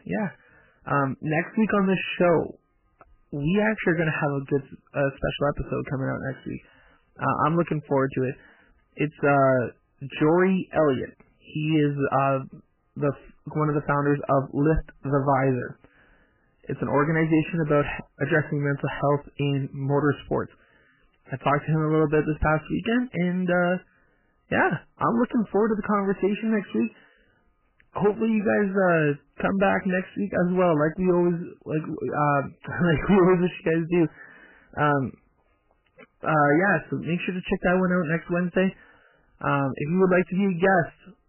yeah um, next week on this show we actually are going to have a good a special episode coming out next week uh, i'm looking forward to it it's uh jory elliott he is uh, the f- one of the founders of lift the visor it's an organization about h- addressing mental health in motorsports I talked to him a little bit this past weekend and uh yeah I'm looking forward to the conversation next week hopefully you guys uh come back next week as well like we always like uh, like we always wish you guys do um, uh yeah so make sure to check that one out next Wednesday um, if you would like to be a guest